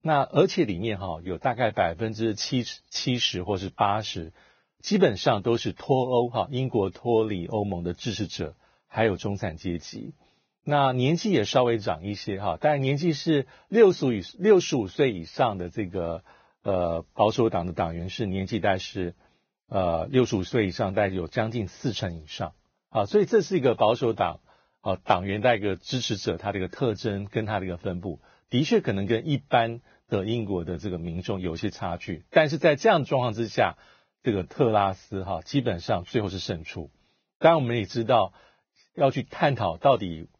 那而且里面哈有大概百分之七十七十或是八十，基本上都是脱欧，哈，英国脱离欧盟的支持者。还有中产阶级，那年纪也稍微长一些哈，但年纪是六十五以六十五岁以上的这个呃保守党的党员是年纪，概是呃六十五岁以上，但有将近四成以上啊，所以这是一个保守党啊党员带一个支持者，他的一个特征跟他的一个分布，的确可能跟一般的英国的这个民众有些差距，但是在这样的状况之下，这个特拉斯哈、啊、基本上最后是胜出，当然我们也知道。要去探讨到底